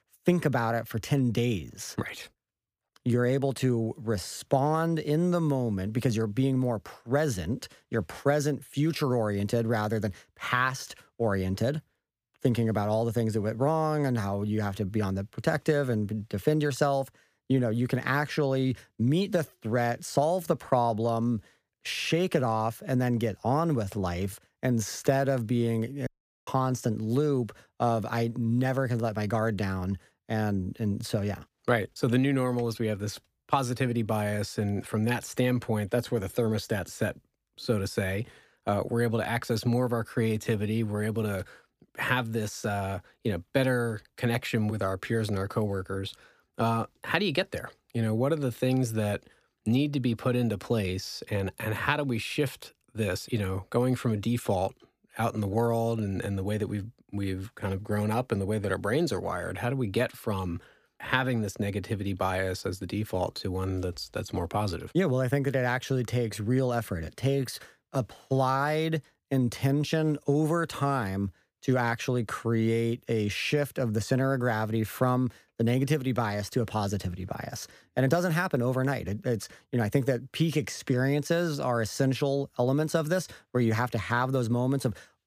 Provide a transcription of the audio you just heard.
Think about it for 10 days. Right. You're able to respond in the moment because you're being more present, you're present, future oriented rather than past oriented, thinking about all the things that went wrong and how you have to be on the protective and defend yourself. You know, you can actually meet the threat, solve the problem, shake it off, and then get on with life instead of being in constant loop of, I never can let my guard down. And and so yeah, right. So the new normal is we have this positivity bias, and from that standpoint, that's where the thermostat's set, so to say. Uh, we're able to access more of our creativity. We're able to have this, uh, you know, better connection with our peers and our coworkers. Uh, how do you get there? You know, what are the things that need to be put into place, and and how do we shift this? You know, going from a default out in the world and, and the way that we've we've kind of grown up and the way that our brains are wired, how do we get from having this negativity bias as the default to one that's that's more positive? Yeah, well I think that it actually takes real effort. It takes applied intention over time. To actually create a shift of the center of gravity from the negativity bias to a positivity bias. And it doesn't happen overnight. It, it's, you know, I think that peak experiences are essential elements of this where you have to have those moments of,